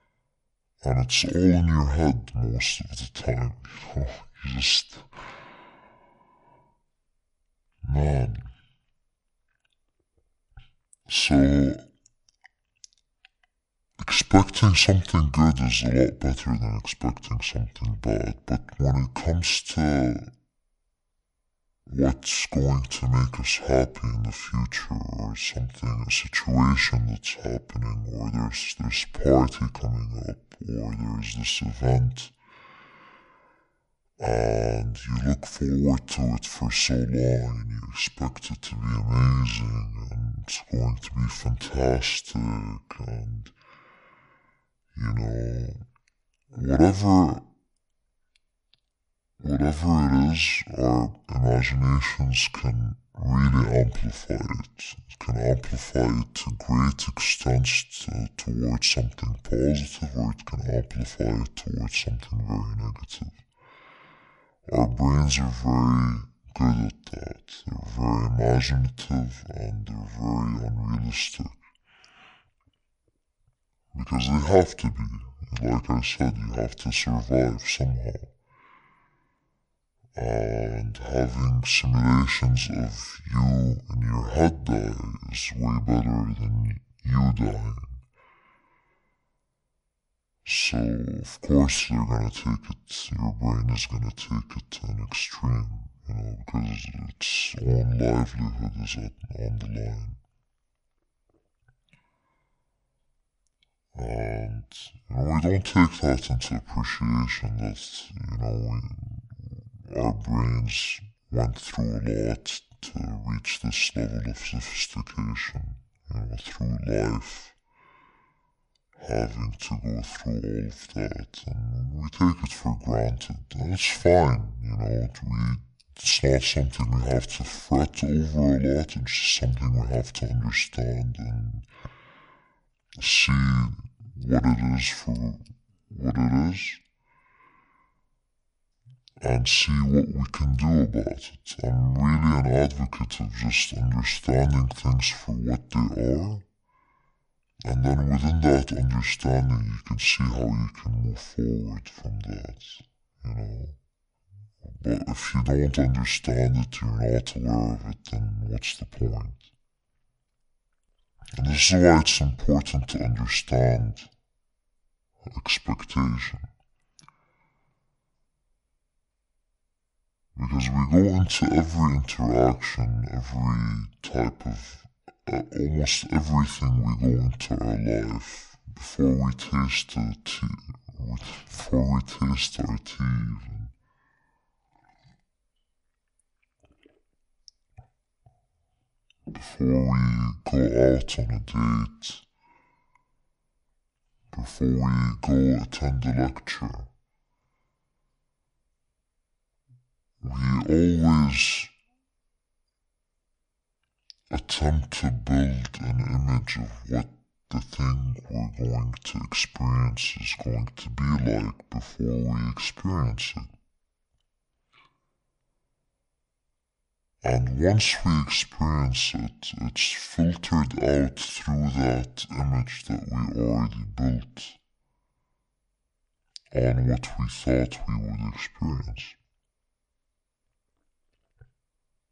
And it's all in your head most of the time, you know. You just. Man. So expecting something good is a lot better than expecting something bad but when it comes to what's going to make us happy in the future or something a situation that's happening or there's there's party coming up or there's this event and you look forward to it for so long and you expect it to be amazing and it's going to be fantastic and you know whatever whatever it is our imaginations can really amplify it it can amplify it to great extents to, towards something positive or it can amplify it towards something very negative our brains are very good at that they're very imaginative and they're very unrealistic because they have to be like i said you have to survive somehow and having simulations of you in your head die is way better than you dying so of course they're going to take it your brain is going to take it to an extreme you know because its own livelihood is at, on the line and you know we don't take that into appreciation that you know we our brains went through a lot to reach this level of sophistication, you know through life, having to go through all of that, and we take it for granted and it's fine you know we it's not something we have to fret over a lot, it's just something we have to understand and see what it is for what it is and see what we can do about it. I'm really an advocate of just understanding things for what they are, and then within that understanding, you can see how you can move forward from that, you know. But, if you don't understand it, you're not aware of it, then what's the point? And this is why it's important to understand expectation because we go into every interaction, every type of uh, almost everything we go into our life before we taste the before we taste our tea, even before we go out on a date, before we go attend a lecture, we always Attempt to build an image of what the thing we're going to experience is going to be like before we experience it. And once we experience it, it's filtered out through that image that we already built on what we thought we would experience.